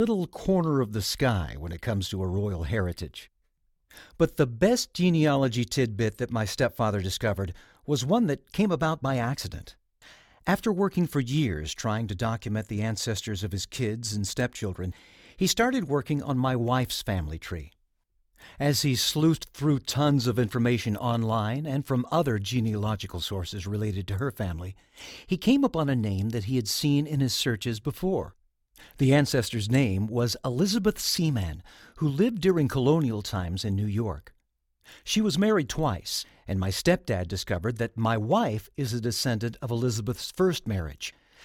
corner of the sky when it comes to a royal heritage. But the best genealogy tidbit that my stepfather discovered was one that came about by accident. After working for years trying to document the ancestors of his kids and stepchildren, he started working on my wife's family tree. As he sluiced through tons of information online and from other genealogical sources related to her family, he came upon a name that he had seen in his searches before. The ancestor's name was Elizabeth Seaman, who lived during colonial times in New York she was married twice and my stepdad discovered that my wife is a descendant of elizabeth's first marriage